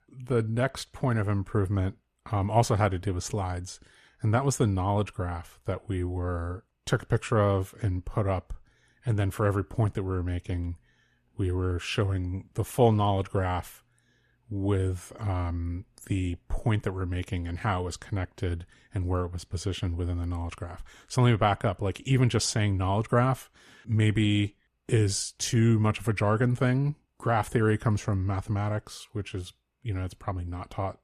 the next point of improvement. Um, also had to do with slides, and that was the knowledge graph that we were took a picture of and put up and then for every point that we were making, we were showing the full knowledge graph with um the point that we we're making and how it was connected and where it was positioned within the knowledge graph so let me back up like even just saying knowledge graph maybe is too much of a jargon thing. Graph theory comes from mathematics, which is you know it's probably not taught